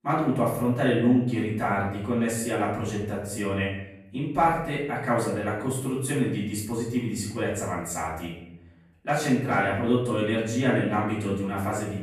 ma ha dovuto affrontare lunghi ritardi connessi alla progettazione, in parte a causa della costruzione di dispositivi di sicurezza avanzati. La centrale ha prodotto energia nell'ambito di una fase di